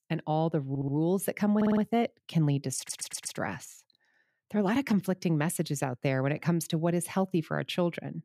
and all the rules that come with it can lead to stress. There are a lot of conflicting messages out there when it comes to what is healthy for our children.